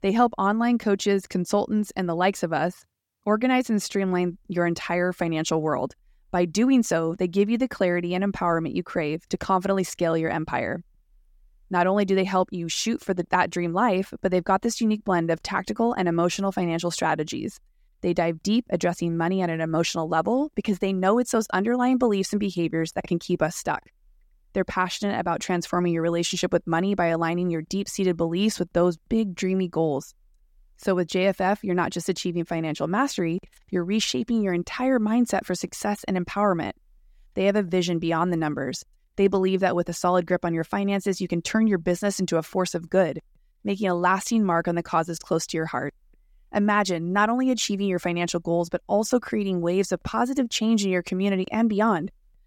They help online coaches, consultants, and the likes of us organize and streamline your entire financial world. By doing so, they give you the clarity and empowerment you crave to confidently scale your empire. Not only do they help you shoot for the, that dream life, but they've got this unique blend of tactical and emotional financial strategies they dive deep addressing money on an emotional level because they know it's those underlying beliefs and behaviors that can keep us stuck they're passionate about transforming your relationship with money by aligning your deep-seated beliefs with those big dreamy goals so with jff you're not just achieving financial mastery you're reshaping your entire mindset for success and empowerment they have a vision beyond the numbers they believe that with a solid grip on your finances you can turn your business into a force of good making a lasting mark on the causes close to your heart Imagine not only achieving your financial goals, but also creating waves of positive change in your community and beyond.